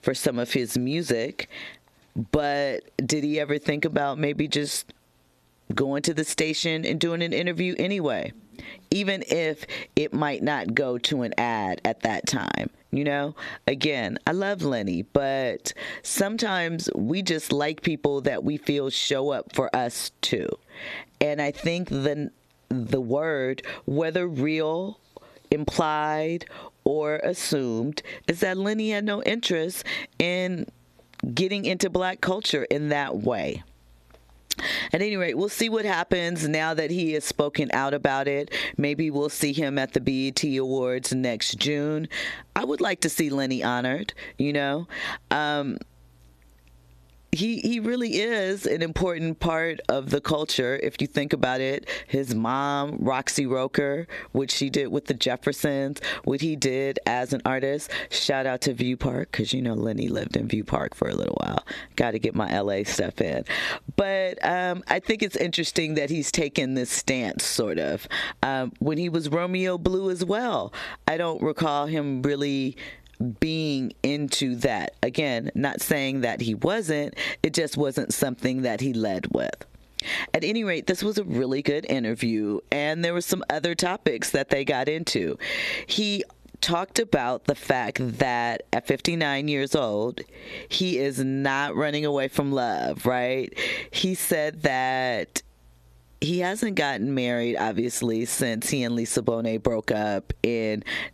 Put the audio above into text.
for some of his music but did he ever think about maybe just going to the station and doing an interview anyway even if it might not go to an ad at that time you know again i love lenny but sometimes we just like people that we feel show up for us too and i think the the word whether real implied or assumed is that lenny had no interest in getting into black culture in that way at any rate we'll see what happens now that he has spoken out about it maybe we'll see him at the bet awards next june i would like to see lenny honored you know um he he really is an important part of the culture if you think about it. His mom, Roxy Roker, what she did with the Jeffersons, what he did as an artist. Shout out to View Park because you know Lenny lived in View Park for a little while. Got to get my L.A. stuff in. But um I think it's interesting that he's taken this stance sort of Um when he was Romeo Blue as well. I don't recall him really. Being into that again, not saying that he wasn't, it just wasn't something that he led with. At any rate, this was a really good interview, and there were some other topics that they got into. He talked about the fact that at 59 years old, he is not running away from love, right? He said that. He hasn't gotten married, obviously, since he and Lisa Bonet broke up in